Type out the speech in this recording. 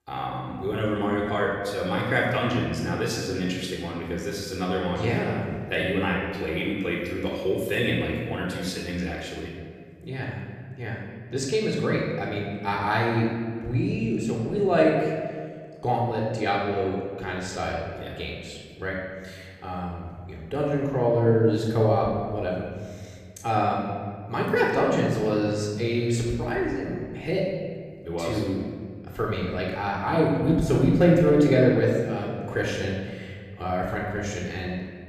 um we went over mario kart so minecraft dungeons now this is an interesting one because this is another one yeah that you and i played we played through the whole thing in like one or two sittings actually yeah yeah This game is great. I mean, I I, we so we like gauntlet Diablo kind of style games, right? Um, You know, dungeon crawlers, co op, whatever. Um, Minecraft Dungeons was a surprising hit. It was for me. Like I I, we so we played through it together with um, Christian, uh, our friend Christian, and